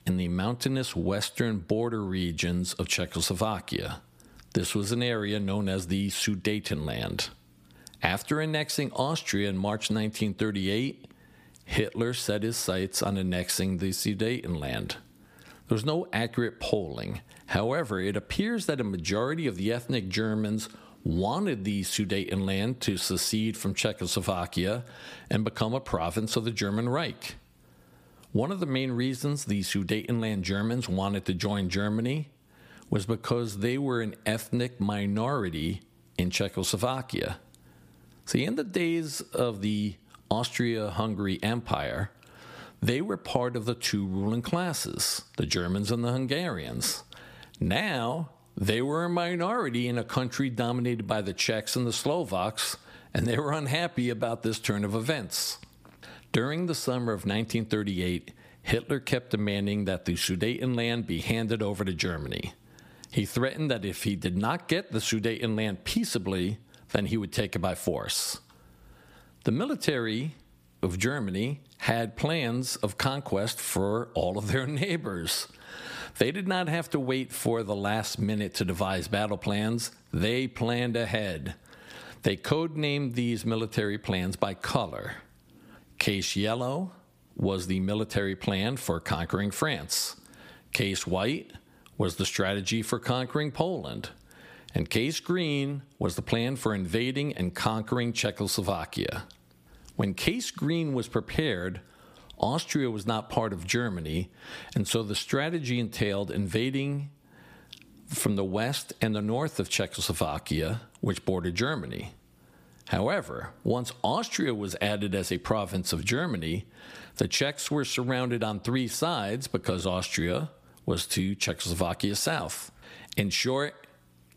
in the mountainous western border regions of Czechoslovakia. This was an area known as the Sudetenland. After annexing Austria in March 1938, Hitler set his sights on annexing the Sudetenland. There was no accurate polling. However, it appears that a majority of the ethnic Germans wanted the Sudetenland to secede from Czechoslovakia and become a province of the German Reich. One of the main reasons the Sudetenland Germans wanted to join Germany was because they were an ethnic minority in Czechoslovakia. See, in the days of the Austria Hungary Empire, they were part of the two ruling classes the Germans and the Hungarians. Now, they were a minority in a country dominated by the Czechs and the Slovaks, and they were unhappy about this turn of events. During the summer of 1938, Hitler kept demanding that the Sudetenland be handed over to Germany. He threatened that if he did not get the Sudetenland peaceably, then he would take it by force. The military of Germany had plans of conquest for all of their neighbors. They did not have to wait for the last minute to devise battle plans. They planned ahead. They codenamed these military plans by color. Case Yellow was the military plan for conquering France. Case White was the strategy for conquering Poland. And Case Green was the plan for invading and conquering Czechoslovakia. When Case Green was prepared, Austria was not part of Germany. And so the strategy entailed invading from the west and the north of Czechoslovakia, which bordered Germany. However, once Austria was added as a province of Germany, the Czechs were surrounded on three sides because Austria was to Czechoslovakia south. In short,